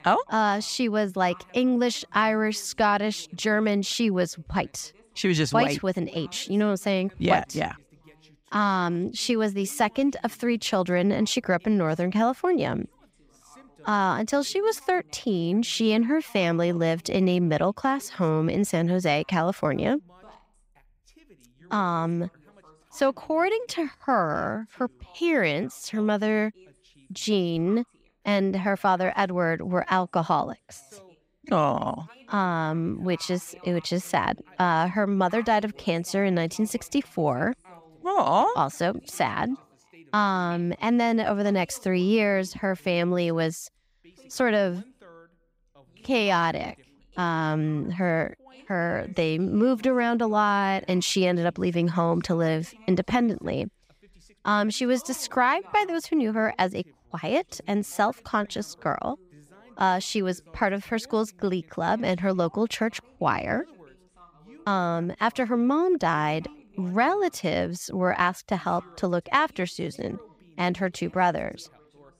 Oh, uh, she was like English, Irish, Scottish, German. She was white. She was just white, white. with an H. You know what I'm saying? White. Yeah, yeah. Um, she was the second of three children, and she grew up in Northern California. Uh, until she was 13, she and her family lived in a middle-class home in San Jose, California. Um, so, according to her, her parents, her mother, Jean. And her father Edward were alcoholics, oh, um, which is which is sad. Uh, her mother died of cancer in 1964, oh, also sad. Um, and then over the next three years, her family was sort of chaotic. Um, her her they moved around a lot, and she ended up leaving home to live independently. Um, she was described by those who knew her as a Quiet and self conscious girl. Uh, she was part of her school's glee club and her local church choir. Um, after her mom died, relatives were asked to help to look after Susan and her two brothers.